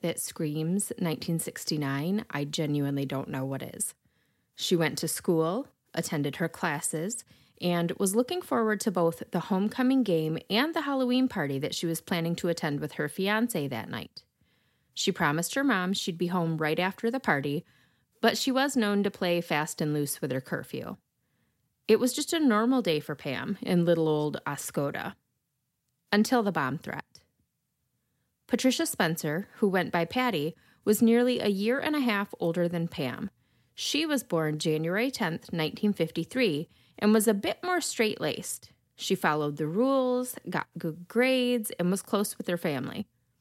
screams nineteen sixty nine, I genuinely don't know what is. She went to school, attended her classes, and was looking forward to both the homecoming game and the Halloween party that she was planning to attend with her fiance that night. She promised her mom she'd be home right after the party, but she was known to play fast and loose with her curfew. It was just a normal day for Pam in little old Oscoda. Until the bomb threat. Patricia Spencer, who went by Patty, was nearly a year and a half older than Pam. She was born January 10th, 1953, and was a bit more straight laced. She followed the rules, got good grades, and was close with her family.